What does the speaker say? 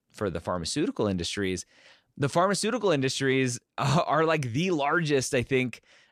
for the pharmaceutical industries. The pharmaceutical industries are like the largest, I think,